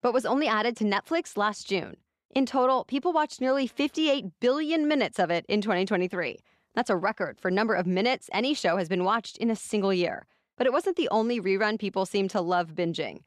but was only added to Netflix last June. In total, people watched nearly 58 billion minutes of it in 2023. That's a record for number of minutes any show has been watched in a single year. But it wasn't the only rerun people seemed to love binging.